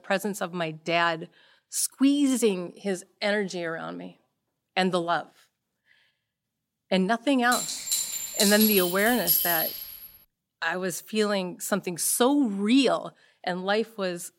presence of my dad squeezing his energy around me and the love and nothing else and then the awareness that I was feeling something so real and life was